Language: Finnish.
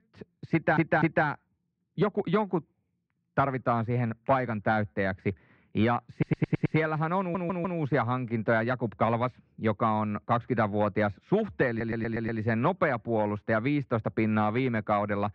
sitä, joku jonkun tarvitaan siihen paikan täyttäjäksi. Ja siellähän on uusia hankintoja. Jakub Kalvas, joka on 20-vuotias, suhteellisen nopea puolustaja, 15 pinnaa viime kaudella.